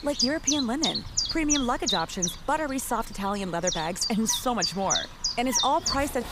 like European linen, premium luggage options, buttery soft Italian leather bags, and so much more. And is all priced at